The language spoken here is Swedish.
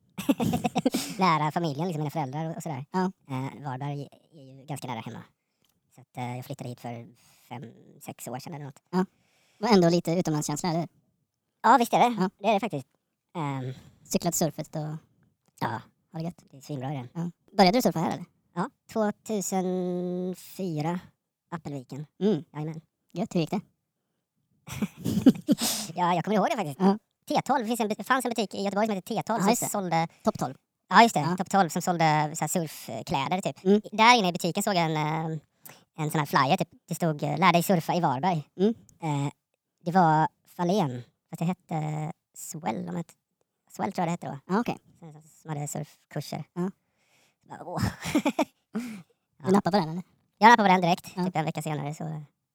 nära familjen, liksom mina föräldrar och, och sådär. Ja. Uh, Varberg är ju ganska nära hemma. Så att, uh, Jag flyttade hit för fem, sex år sedan eller något. Ja. Det var ändå lite utomlandskänsla, eller hur? Ja, visst är det. Ja. Det är det faktiskt. Um... Cyklat, surfat och... Ja. Right. Det, är gött. det är svinbra i den. Ja. Började du surfa här eller? Ja, 2004, Appelviken. Mm. Jajamän. Gött, hur gick det? ja, jag kommer ihåg det faktiskt. Ja. T12, det, det fanns en butik i Göteborg som heter T12. Ah, sålde... top 12. Ja ah, just det, ah. topp 12 som sålde så här surfkläder. Typ. Mm. Där inne i butiken såg jag en, en sån här flyer, typ. det stod lär dig surfa i Varberg. Mm. Eh, det var Falen fast det hette Swell. Om hette. Swell tror jag det hette då. Ah, okay. Som hade surfkurser. Ah. Oh. ja. Du nappar på den eller? Jag nappar på den direkt. Ja. Typ en vecka senare så